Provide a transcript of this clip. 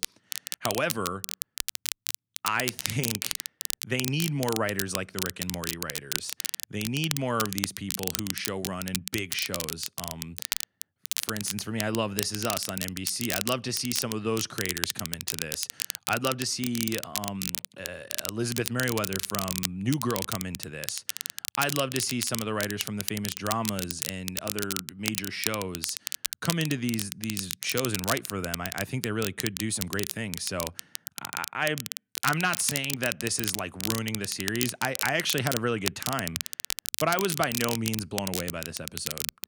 However, I think they need more writers like the Rick and Morty writers. They need more of these people who show run in big shows. Um, for instance, for me, I love This Is Us on NBC. I'd love to see some of those creators come into this. I'd love to see um, uh, Elizabeth Merriweather from New Girl come into this. I'd love to see some of the writers from the famous dramas and other major shows come into these, these shows and write for them. I, I think they really could do some great things. So I, I I'm not saying that this is like ruining the series. I, I actually had a really good time, but I was by no means blown away by this episode.